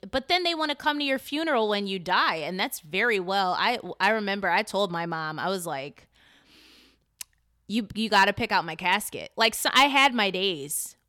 but then they want to come to your funeral when you die and that's very well i I remember i told my mom i was like you you gotta pick out my casket like so i had my days